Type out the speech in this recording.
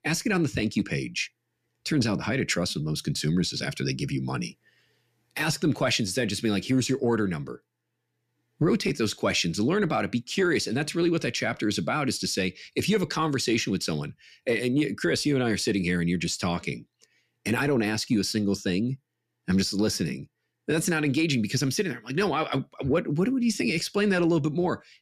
ask it on the thank you page. Turns out the height of trust with most consumers is after they give you money. Ask them questions instead of just being like, here's your order number. Rotate those questions, learn about it, be curious. And that's really what that chapter is about is to say, if you have a conversation with someone, and Chris, you and I are sitting here and you're just talking, and I don't ask you a single thing, I'm just listening. That's not engaging because I'm sitting there. I'm like, no, I, I, what, what do you think? Explain that a little bit more.